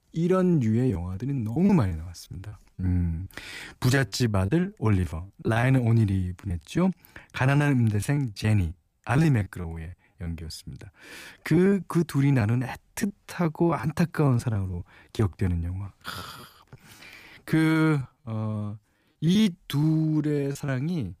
이런 유의 영화들이 너무 많이 나왔습니다. 음, 부잣집 아들, 올리버. 라인은 온일이 분했죠 가난한 임대생, 제니. 알리 맥그로우의 연기였습니다. 그, 그 둘이 나눈 애틋하고 안타까운 사랑으로 기억되는 영화. 그, 어, 이 둘의 사랑이,